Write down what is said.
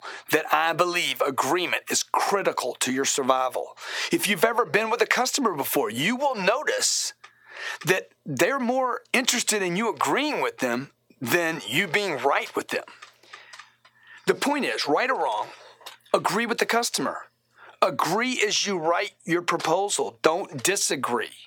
That I believe agreement is critical to your survival. If you've ever been with a customer before, you will notice that they're more interested in you agreeing with them than you being right with them. The point is, right or wrong, agree with the customer. Agree as you write your proposal, don't disagree.